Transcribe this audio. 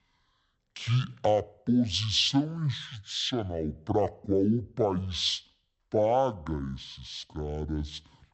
que a posição institucional para a qual o país paga esses caras